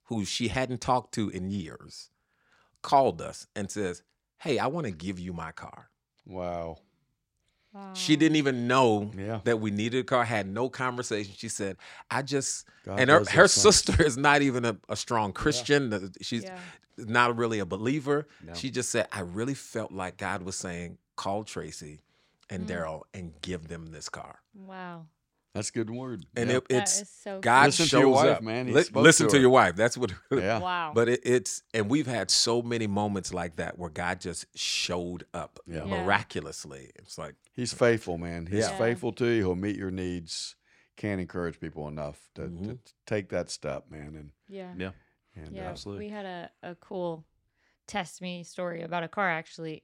who she hadn't talked to in years called us and says hey i want to give you my car wow, wow. she didn't even know yeah. that we needed a car had no conversation she said i just god and her, her sister sense. is not even a, a strong christian yeah. she's yeah. not really a believer no. she just said i really felt like god was saying Call Tracy and Mm. Daryl and give them this car. Wow. That's a good word. And it's God shows up. Listen to to your wife. That's what. Wow. But it's, and we've had so many moments like that where God just showed up miraculously. It's like He's faithful, man. He's faithful to you. He'll meet your needs. Can't encourage people enough to Mm -hmm. to take that step, man. And yeah. Yeah, Yeah, uh, absolutely. We had a, a cool test me story about a car, actually.